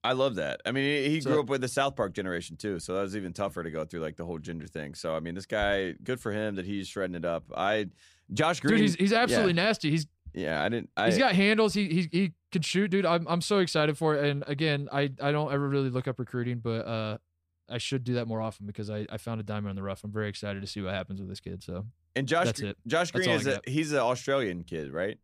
I love that. I mean, he, he so, grew up with the South Park generation too, so that was even tougher to go through, like the whole gender thing. So I mean, this guy, good for him that he's shredding it up. I, Josh Green, dude, he's he's absolutely yeah. nasty. He's yeah, I didn't. I, he's got handles. He, he he can shoot, dude. I'm I'm so excited for it. And again, I I don't ever really look up recruiting, but uh, I should do that more often because I I found a diamond in the rough. I'm very excited to see what happens with this kid. So and Josh That's it. Josh, Green Josh Green is, is a, he's an Australian kid, right?